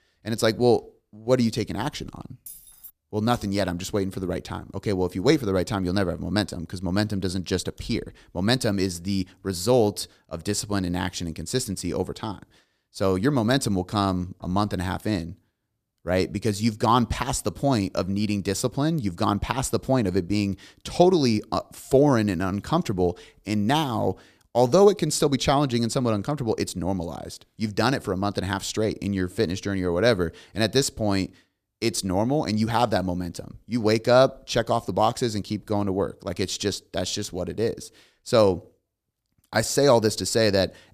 And it's like, well, what are you taking action on? Well, nothing yet. I'm just waiting for the right time. Okay, well, if you wait for the right time, you'll never have momentum because momentum doesn't just appear. Momentum is the result of discipline and action and consistency over time. So, your momentum will come a month and a half in, right? Because you've gone past the point of needing discipline. You've gone past the point of it being totally foreign and uncomfortable. And now, although it can still be challenging and somewhat uncomfortable, it's normalized. You've done it for a month and a half straight in your fitness journey or whatever. And at this point, it's normal and you have that momentum. You wake up, check off the boxes, and keep going to work. Like, it's just that's just what it is. So, I say all this to say that